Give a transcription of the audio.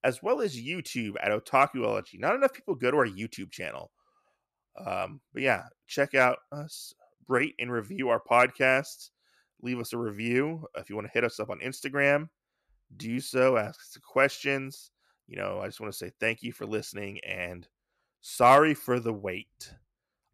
as well as YouTube at Otakuology. Not enough people go to our YouTube channel, um, but yeah, check out us, rate and review our podcasts, leave us a review if you want to hit us up on Instagram. Do so, ask us questions. You know, I just want to say thank you for listening and. Sorry for the wait.